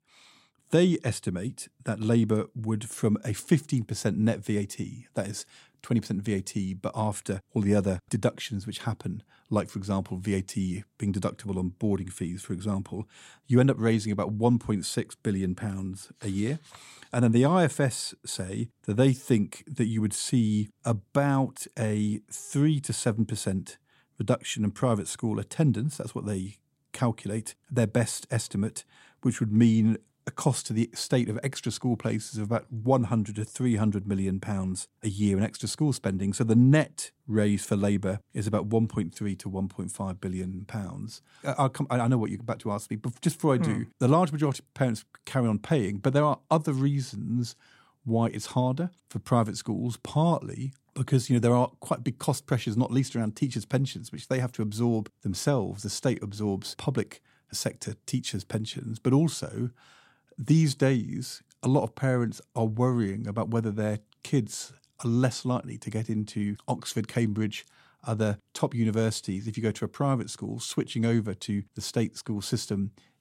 they estimate that labor would from a 15% net vat that is 20% vat but after all the other deductions which happen like for example vat being deductible on boarding fees for example you end up raising about 1.6 billion pounds a year and then the ifs say that they think that you would see about a 3 to 7% reduction in private school attendance that's what they calculate their best estimate which would mean a cost to the state of extra school places of about 100 to £300 million pounds a year in extra school spending. So the net raise for labour is about one point three to £1.5 billion. Pounds. I'll come, I know what you're about to ask me, but just before I do, mm. the large majority of parents carry on paying, but there are other reasons why it's harder for private schools, partly because, you know, there are quite big cost pressures, not least around teachers' pensions, which they have to absorb themselves. The state absorbs public sector teachers' pensions, but also... These days, a lot of parents are worrying about whether their kids are less likely to get into Oxford, Cambridge, other top universities if you go to a private school, switching over to the state school system